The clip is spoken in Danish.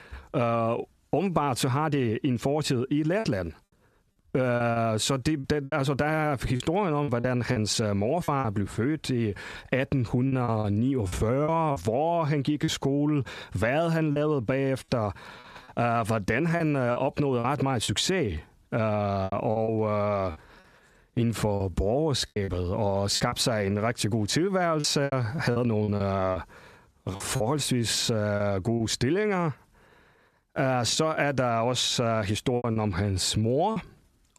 ombart uh, så har det en fortid i Letland. Uh, så det, det, det, altså, der er historien om, hvordan hans morfar blev født i 1849, hvor han gik i skole, hvad han lavede bagefter hvordan han opnåede ret meget succes og inden for Borgerskabet og skabte sig en rigtig god tilværelse, havde nogle forholdsvis gode stillinger, så er der også historien om hans mor,